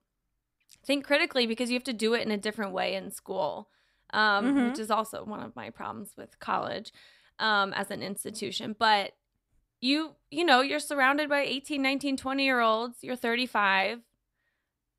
think critically because you have to do it in a different way in school. Um, mm-hmm. which is also one of my problems with college um, as an institution but you you know you're surrounded by 18 19 20 year olds you're 35